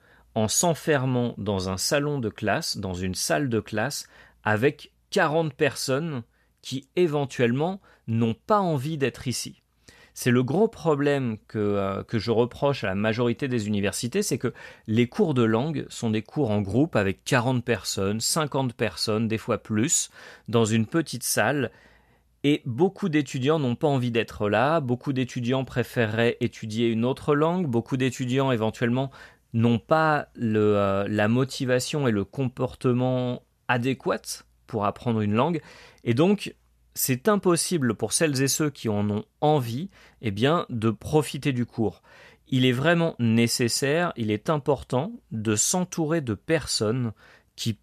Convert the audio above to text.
en s'enfermant dans un salon de classe, dans une salle de classe, avec quarante personnes qui éventuellement n'ont pas envie d'être ici. C'est le gros problème que, euh, que je reproche à la majorité des universités, c'est que les cours de langue sont des cours en groupe avec 40 personnes, 50 personnes, des fois plus, dans une petite salle, et beaucoup d'étudiants n'ont pas envie d'être là, beaucoup d'étudiants préféreraient étudier une autre langue, beaucoup d'étudiants éventuellement n'ont pas le, euh, la motivation et le comportement adéquat pour apprendre une langue, et donc... C'est impossible pour celles et ceux qui en ont envie, eh bien, de profiter du cours. Il est vraiment nécessaire, il est important de s'entourer de personnes qui